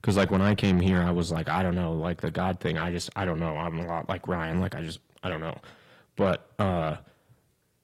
cuz like when I came here I was like I don't know like the god thing I just I don't know I'm a lot like Ryan like I just I don't know but uh